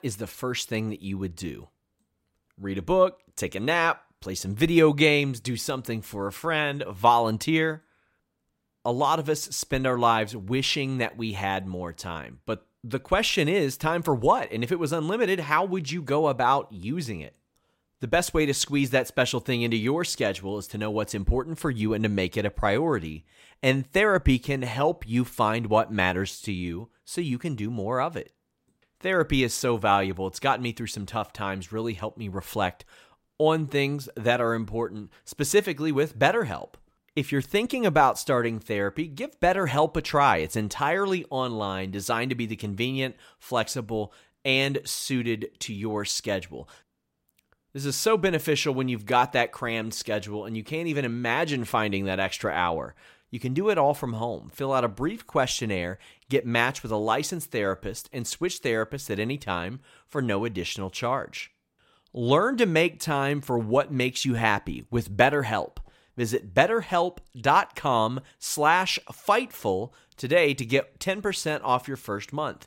is the first thing that you would do? Read a book, take a nap, play some video games, do something for a friend, volunteer. A lot of us spend our lives wishing that we had more time. But the question is time for what? And if it was unlimited, how would you go about using it? The best way to squeeze that special thing into your schedule is to know what's important for you and to make it a priority. And therapy can help you find what matters to you so you can do more of it. Therapy is so valuable. It's gotten me through some tough times, really helped me reflect on things that are important, specifically with BetterHelp. If you're thinking about starting therapy, give BetterHelp a try. It's entirely online, designed to be the convenient, flexible, and suited to your schedule. This is so beneficial when you've got that crammed schedule and you can't even imagine finding that extra hour. You can do it all from home. Fill out a brief questionnaire, get matched with a licensed therapist, and switch therapists at any time for no additional charge. Learn to make time for what makes you happy with BetterHelp. Visit BetterHelp.com/slash-fightful today to get 10% off your first month.